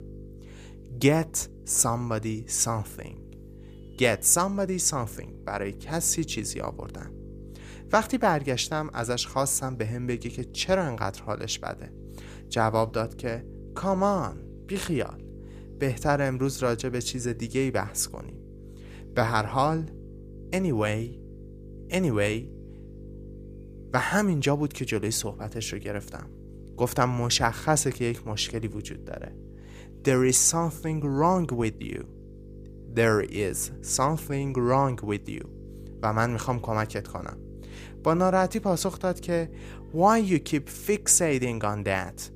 Get somebody something Get somebody something برای کسی چیزی آوردن وقتی برگشتم ازش خواستم به هم بگی که چرا انقدر حالش بده جواب داد که کامان بی خیال بهتر امروز راجع به چیز دیگه ای بحث کنیم به هر حال anyway anyway و همینجا بود که جلوی صحبتش رو گرفتم گفتم مشخصه که یک مشکلی وجود داره there is something wrong with you there is something wrong with you و من میخوام کمکت کنم با ناراحتی پاسخ داد که why you keep fixating on that